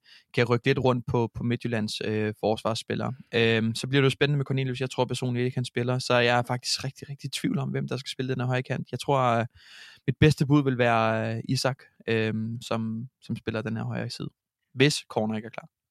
kan rykke lidt rundt på på Midtjyllands øh, forsvarsspillere. Æh, så bliver det jo spændende med Cornelius. Jeg tror personligt ikke, han spiller, så jeg er faktisk rigtig, rigtig i tvivl om, hvem der skal spille den her højre kant. Jeg tror, mit bedste bud vil være Isak, øh, som, som spiller den her højre side hvis corner ikke er klar.